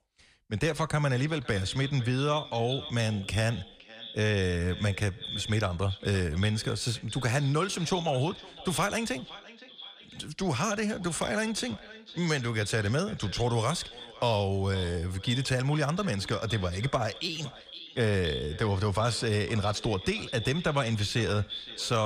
Men derfor kan man alligevel bære smitten videre, og man kan, øh, man kan smitte andre øh, mennesker. Så du kan have nul symptomer overhovedet. Du fejler ingenting. Du har det her. Du fejler ingenting. Men du kan tage det med. Du tror, du er rask, og øh, give det til alle mulige andre mennesker. Og det var ikke bare én. Øh, det, var, det var faktisk øh, en ret stor del af dem, der var inficeret,